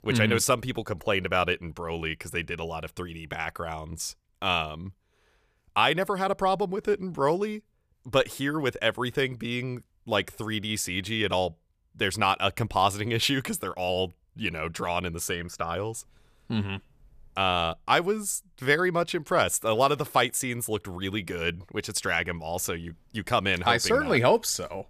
mm-hmm. i know some people complained about it in broly because they did a lot of 3d backgrounds um, I never had a problem with it in Broly, but here with everything being like 3D CG and all, there's not a compositing issue because they're all you know drawn in the same styles. Mm-hmm. Uh, I was very much impressed. A lot of the fight scenes looked really good, which it's Dragon Ball, so you you come in. Hoping I certainly not. hope so.